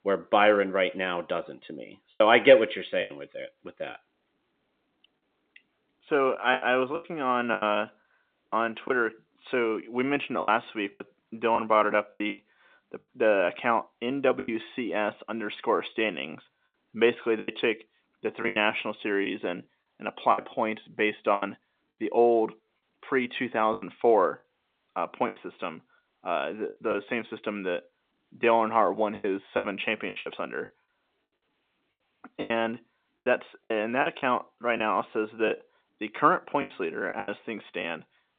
where Byron right now doesn't to me. So I get what you're saying with that with that. So I, I was looking on uh, on Twitter. So we mentioned it last week. With Dylan brought it up the the account nwcs underscore standings basically they take the three national series and, and apply points based on the old pre-2004 uh, point system uh, the, the same system that dale earnhardt won his seven championships under and that's in that account right now says that the current points leader as things stand